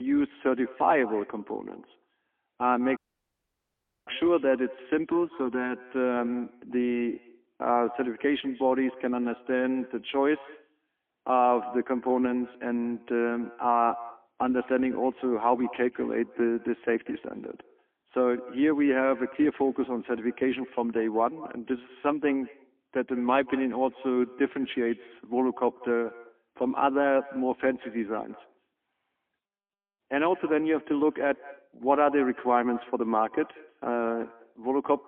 use certifiable components. Uh, make sure that it's simple so that um, the uh, certification bodies can understand the choice of the components and are um, uh, understanding also how we calculate the, the safety standard. So, here we have a clear focus on certification from day one. And this is something that, in my opinion, also differentiates Volocopter from other more fancy designs. And also, then you have to look at what are the requirements for the market. Uh,